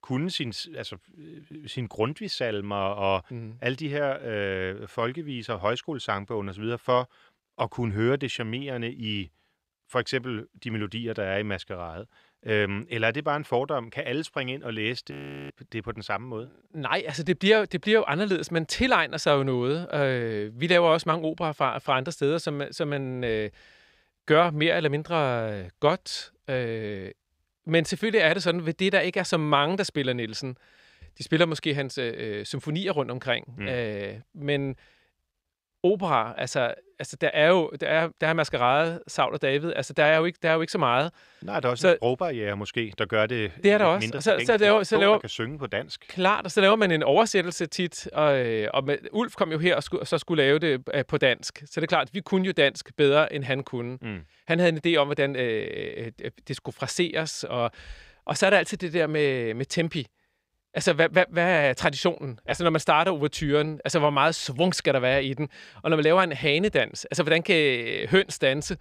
kunne sin altså sin og mm. alle de her øh, folkeviser, højskolesangbøger og så videre for at kunne høre det charmerende i for eksempel de melodier der er i Maskerade. Eller er det bare en fordom? Kan alle springe ind og læse det, det på den samme måde? Nej, altså det bliver, det bliver jo anderledes. Man tilegner sig jo noget. Vi laver også mange operaer fra, fra andre steder, som, som man gør mere eller mindre godt. Men selvfølgelig er det sådan, at det der ikke er så mange, der spiller Nielsen. De spiller måske hans øh, symfonier rundt omkring. Mm. Men opera, altså, altså der er jo der er, der er maskerade, Saul og David, altså der er jo ikke, der er jo ikke så meget. Nej, der er også så, en råbar, ja, måske, der gør det mindre. Det er der også. Og så, bedenkt, så, så, så man laver, og kan synge på dansk. Klart, og så laver man en oversættelse tit, og, og med, Ulf kom jo her og, skulle, og så skulle lave det uh, på dansk. Så det er klart, at vi kunne jo dansk bedre, end han kunne. Mm. Han havde en idé om, hvordan uh, det skulle fraseres, og, og så er der altid det der med, med tempi. Altså, hvad, hvad, hvad, er traditionen? Altså, når man starter overturen, altså, hvor meget svung skal der være i den? Og når man laver en hanedans, altså, hvordan kan høns danse?